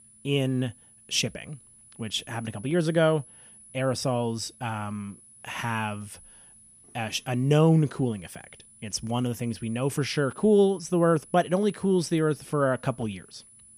in shipping, which happened a couple years ago. Aerosols um, have a, sh- a known cooling effect. It's one of the things we know for sure cools the Earth, but it only cools the Earth for a couple years